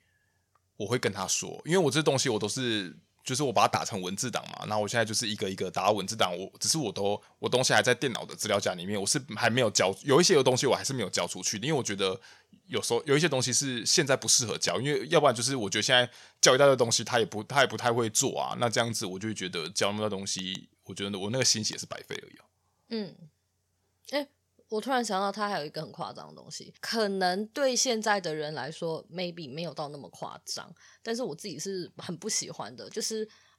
，我会跟他说，因为我这东西我都是。就是我把它打成文字档嘛，那我现在就是一个一个打文字档。我只是我都我东西还在电脑的资料夹里面，我是还没有交，有一些的东西我还是没有交出去。因为我觉得有时候有一些东西是现在不适合交，因为要不然就是我觉得现在教一大堆东西，他也不他也不太会做啊。那这样子我就觉得教那么东西，我觉得我那个心也是白费而已、啊。嗯，欸我突然想到，他还有一个很夸张的东西，可能对现在的人来说，maybe 没有到那么夸张，但是我自己是很不喜欢的，就是